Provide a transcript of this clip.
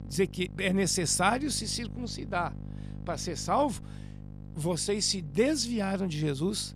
dizer que é necessário se circuncidar. Para ser salvo, vocês se desviaram de Jesus.